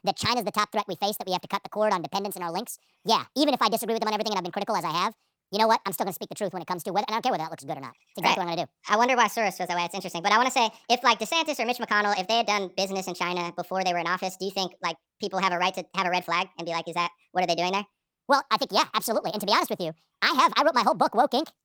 that China's the top threat we face, that we have to cut the cord on dependence and our links. Yeah, even if I disagree with them on everything and I've been critical as I have, you know what? I'm still gonna speak the truth when it comes to whether, and I don't care whether that looks good or not. It's exactly right. what I'm gonna do. I wonder why Soros feels that way, it's interesting. But I wanna say if like DeSantis or Mitch McConnell, if they had done business in China before they were in office, do you think like people have a right to have a red flag and be like, is that, what are they doing there? Well, I think yeah, absolutely. And to be honest with you, I have I wrote my whole book, Woke Inc.